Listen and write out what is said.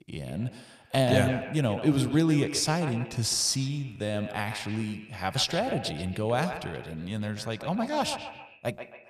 in. And yeah. you know it was really exciting to see them actually have a strategy and go after it. And and they're just like, oh my gosh, like